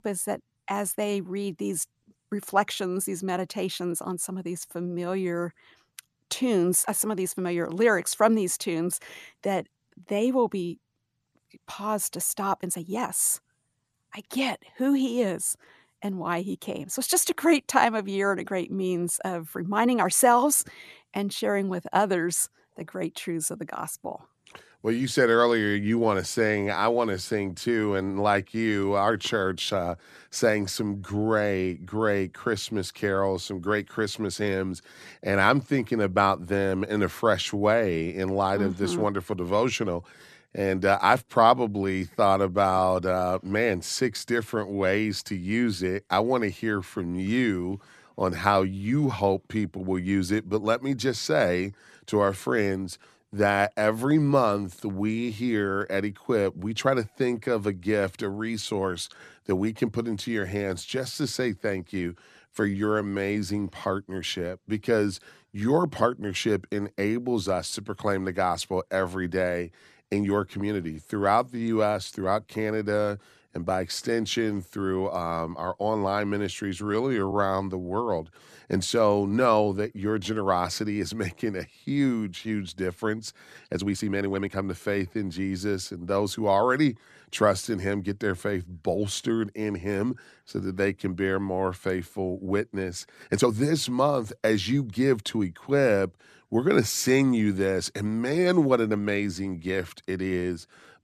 is that as they read these Reflections, these meditations on some of these familiar tunes, uh, some of these familiar lyrics from these tunes, that they will be paused to stop and say, Yes, I get who he is and why he came. So it's just a great time of year and a great means of reminding ourselves and sharing with others the great truths of the gospel. Well, you said earlier you want to sing. I want to sing too. And like you, our church uh, sang some great, great Christmas carols, some great Christmas hymns. And I'm thinking about them in a fresh way in light mm-hmm. of this wonderful devotional. And uh, I've probably thought about, uh, man, six different ways to use it. I want to hear from you on how you hope people will use it. But let me just say to our friends, that every month we here at Equip, we try to think of a gift, a resource that we can put into your hands just to say thank you for your amazing partnership because your partnership enables us to proclaim the gospel every day in your community, throughout the U.S., throughout Canada. And by extension, through um, our online ministries, really around the world, and so know that your generosity is making a huge, huge difference as we see men and women come to faith in Jesus, and those who already trust in Him get their faith bolstered in Him, so that they can bear more faithful witness. And so, this month, as you give to Equip, we're going to sing you this. And man, what an amazing gift it is!